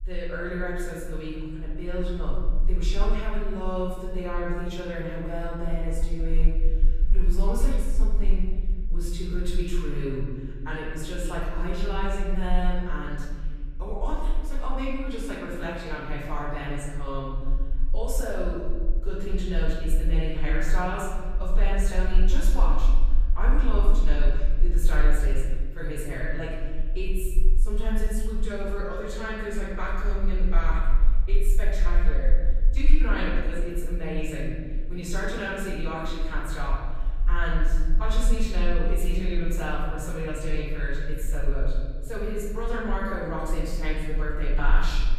the earlier episodes in the week were kind of building up. They were showing how in love that they are with each other and how well Ben is doing but it was almost like something was too good to be true and it was just like idolising them and or oh, on that, I was like, oh, maybe we're just like reflecting on how far Ben has come. Also, good thing to note is the many hairstyles of Ben Estoni. Just watch. I would love to know who the stylist is for his hair. Like it's sometimes it's swooped over. Other times there's like backcombing in the back. It's spectacular. Do keep an eye on it because it's amazing. When you start to notice it, you actually can't stop. And I just need to know, is he doing it himself or somebody else doing it for it? It's so good. So, his brother Marco rocks into town for the birthday bash.